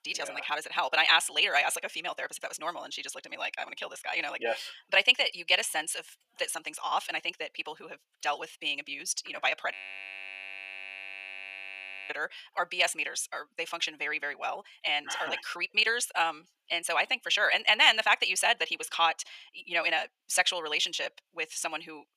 details. Yeah. And like, how does it help? And I asked later, I asked like a female therapist if that was normal. And she just looked at me like, I want to kill this guy, you know, like, yes. But I think that you get a sense of that something's off. And I think that people who have, Dealt with being abused, you know, by a predator, our BS meters are they function very, very well and are like creep meters. Um, and so I think for sure, and and then the fact that you said that he was caught, you know, in a sexual relationship with someone who